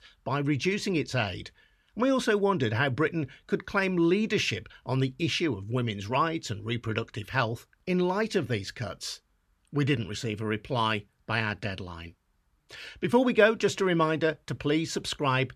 by reducing its aid. We also wondered how Britain could claim leadership on the issue of women's rights and reproductive health in light of these cuts. We didn't receive a reply by our deadline. Before we go, just a reminder to please subscribe